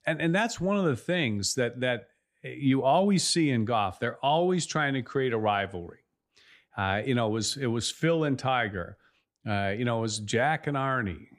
and and that's one of the things that that you always see in golf they're always trying to create a rivalry uh, you know it was it was phil and tiger uh, you know it was jack and arnie